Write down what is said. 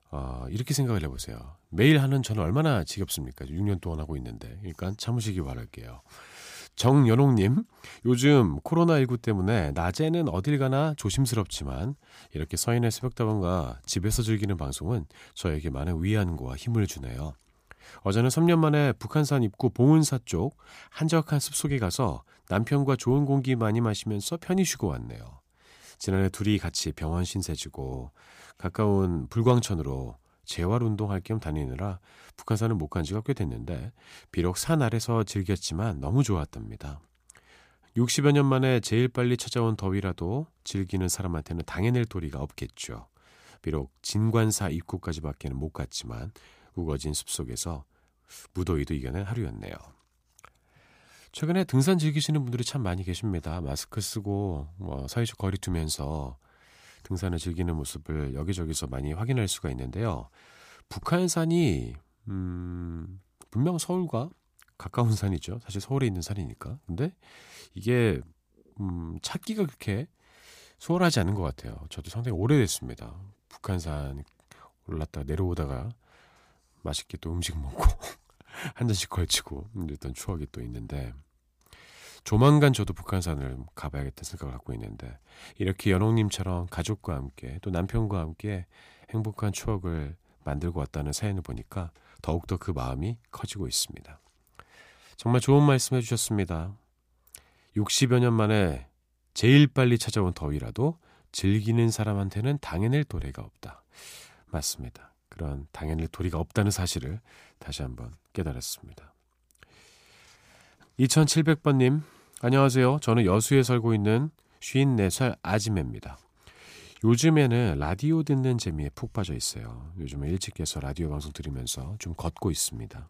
어, 이렇게 생각을 해보세요. 매일 하는 저는 얼마나 지겹습니까? 6년 동안 하고 있는데. 그러니 참으시기 바랄게요. 정연홍님, 요즘 코로나19 때문에 낮에는 어딜 가나 조심스럽지만 이렇게 서인의 새벽다방과 집에서 즐기는 방송은 저에게 많은 위안과 힘을 주네요. 어제는 3년 만에 북한산 입구 봉은사 쪽 한적한 숲 속에 가서 남편과 좋은 공기 많이 마시면서 편히 쉬고 왔네요. 지난해 둘이 같이 병원 신세지고 가까운 불광천으로 재활 운동할 겸 다니느라 북한산은 못간 지가 꽤 됐는데, 비록 산 아래서 즐겼지만 너무 좋았답니다. 60여 년 만에 제일 빨리 찾아온 더위라도 즐기는 사람한테는 당해낼 도리가 없겠죠. 비록 진관사 입구까지밖에 는못 갔지만, 묵어진 숲 속에서 무더위도 이겨낸 하루였네요. 최근에 등산 즐기시는 분들이 참 많이 계십니다. 마스크 쓰고 뭐 사회적 거리 두면서 등산을 즐기는 모습을 여기저기서 많이 확인할 수가 있는데요. 북한산이 음 분명 서울과 가까운 산이죠. 사실 서울에 있는 산이니까. 근데 이게 음 찾기가 그렇게 소홀하지 않은 것 같아요. 저도 상당히 오래됐습니다. 북한산 올랐다 내려오다가. 맛있게 또 음식 먹고 한 잔씩 걸치고 랬던 추억이 또 있는데 조만간 저도 북한산을 가봐야겠다 생각을 갖고 있는데 이렇게 연옥님처럼 가족과 함께 또 남편과 함께 행복한 추억을 만들고 왔다는 사연을 보니까 더욱더 그 마음이 커지고 있습니다. 정말 좋은 말씀 해주셨습니다. 60여 년 만에 제일 빨리 찾아온 더위라도 즐기는 사람한테는 당연할 도래가 없다. 맞습니다. 그런 당연히 도리가 없다는 사실을 다시 한번 깨달았습니다 2700번님 안녕하세요 저는 여수에 살고 있는 인네살 아지매입니다 요즘에는 라디오 듣는 재미에 푹 빠져 있어요 요즘에 일찍 깨서 라디오 방송 들으면서 좀 걷고 있습니다